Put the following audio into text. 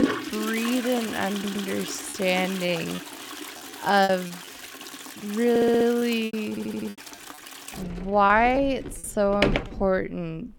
breed an understanding of really why it's so important